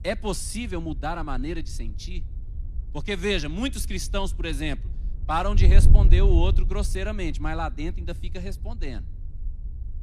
é possível mudar a maneira de sentir? Porque veja, muitos cristãos, por exemplo, param de responder o outro grosseiramente, mas lá dentro ainda fica respondendo.